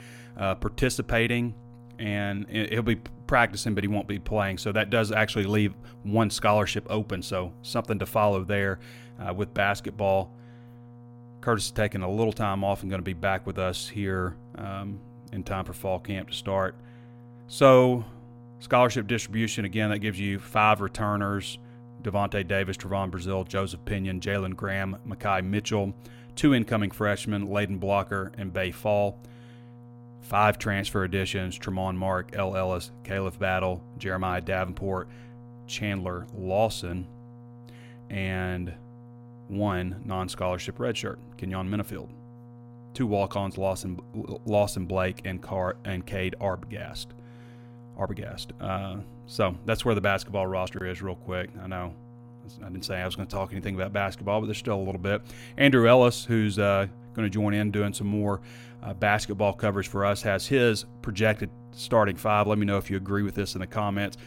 uh, participating and he'll be practicing but he won't be playing so that does actually leave one scholarship open so something to follow there uh, with basketball Curtis is taking a little time off and going to be back with us here um, in time for fall camp to start. So, scholarship distribution again, that gives you five returners Devonte Davis, Travon Brazil, Joseph Pinion, Jalen Graham, Mackay Mitchell, two incoming freshmen, Layden Blocker, and Bay Fall, five transfer additions, Tremon Mark, L. Ellis, Caleb Battle, Jeremiah Davenport, Chandler Lawson, and. One non scholarship redshirt, Kenyon Minifield. Two walk ons, Lawson, Lawson Blake and Car- and Cade Arbogast. Arbogast. Uh, so that's where the basketball roster is, real quick. I know I didn't say I was going to talk anything about basketball, but there's still a little bit. Andrew Ellis, who's uh, going to join in doing some more uh, basketball coverage for us, has his projected starting five. Let me know if you agree with this in the comments.